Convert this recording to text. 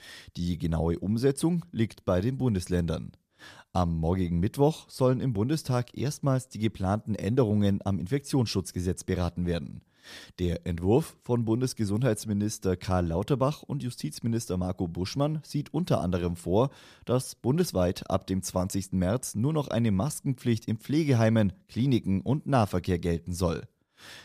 Die genaue Umsetzung liegt bei den Bundesländern. Am morgigen Mittwoch sollen im Bundestag erstmals die geplanten Änderungen am Infektionsschutzgesetz beraten werden. Der Entwurf von Bundesgesundheitsminister Karl Lauterbach und Justizminister Marco Buschmann sieht unter anderem vor, dass bundesweit ab dem 20. März nur noch eine Maskenpflicht in Pflegeheimen, Kliniken und Nahverkehr gelten soll.